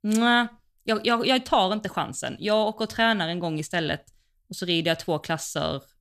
nej, jag, jag, jag tar inte chansen, jag åker och tränar en gång istället. Och så rider jag två klasser